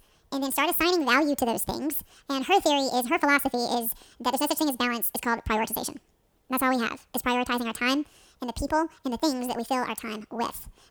and then start assigning value to those things. And her theory is, her philosophy is that there's no such thing as balance, it's called prioritization. That's all we have is prioritizing our time and the people and the things that we fill our time with,